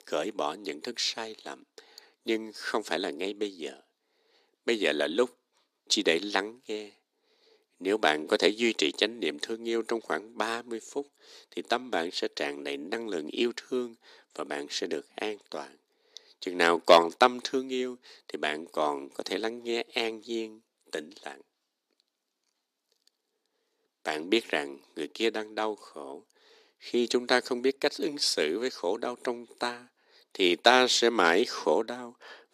cởi bỏ những thứ sai lầm. Nhưng không phải là ngay bây giờ. Bây giờ là lúc chỉ để lắng nghe. Nếu bạn có thể duy trì chánh niệm thương yêu trong khoảng 30 phút, thì tâm bạn sẽ tràn đầy năng lượng yêu thương và bạn sẽ được an toàn. Chừng nào còn tâm thương yêu, thì bạn còn có thể lắng nghe an nhiên, tĩnh lặng. Bạn biết rằng người kia đang đau khổ, khi chúng ta không biết cách ứng xử với khổ đau trong ta thì ta sẽ mãi khổ đau